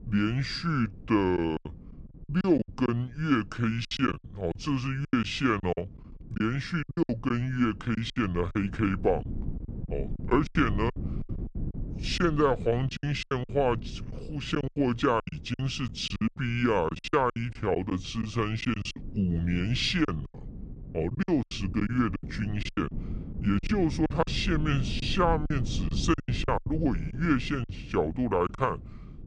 连续的六根月 K 线，哦，这是月线哦，连续六根月 K 线的黑 K 棒。哦，而且呢。现在黄金现货现货价已经是直逼啊，下一条的支撑线是五年线了哦，六十个月的均线，也就是说它下面下面只剩下，如果以月线角度来看